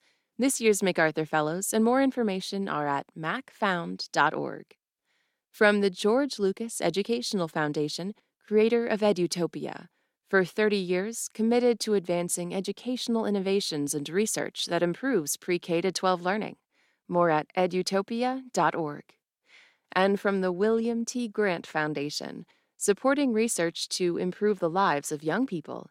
This year's MacArthur Fellows and more information are at macfound.org. From the George Lucas Educational Foundation, creator of Edutopia, for 30 years committed to advancing educational innovations and research that improves pre K 12 learning. More at edutopia.org. And from the William T. Grant Foundation, supporting research to improve the lives of young people,